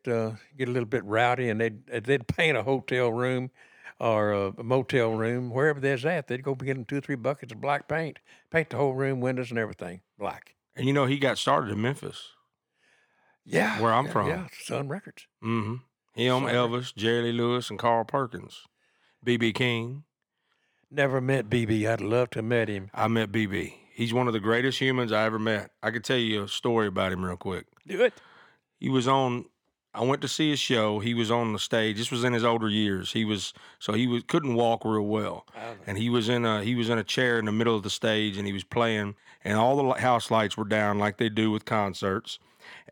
uh, get a little bit rowdy, and they'd they'd paint a hotel room or a motel room, wherever there's that, they'd go get them two or three buckets of black paint, paint the whole room, windows and everything, black. And you know, he got started in Memphis. Yeah, where I'm yeah, from. Yeah, Sun Records. Mm-hmm. Him, Sun Elvis, Jerry Lewis, and Carl Perkins, B.B. King never met bb i'd love to have met him i met bb he's one of the greatest humans i ever met i could tell you a story about him real quick do it he was on i went to see his show he was on the stage this was in his older years he was so he was, couldn't walk real well and he was in a he was in a chair in the middle of the stage and he was playing and all the house lights were down like they do with concerts